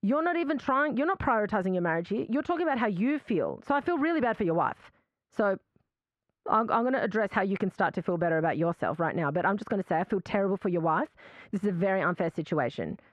you're not even trying, you're not prioritizing your marriage here. You're talking about how you feel. So I feel really bad for your wife. So I'm, I'm going to address how you can start to feel better about yourself right now. But I'm just going to say, I feel terrible for your wife. This is a very unfair situation.